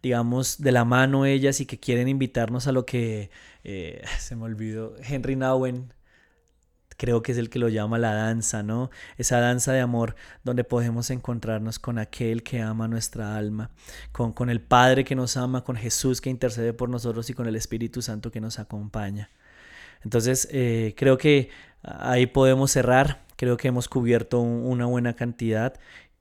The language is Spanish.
digamos, de la mano ellas y que quieren invitarnos a lo que, eh, se me olvidó, Henry Nawen, creo que es el que lo llama la danza, ¿no? Esa danza de amor donde podemos encontrarnos con aquel que ama nuestra alma, con, con el Padre que nos ama, con Jesús que intercede por nosotros y con el Espíritu Santo que nos acompaña. Entonces, eh, creo que ahí podemos cerrar, creo que hemos cubierto un, una buena cantidad.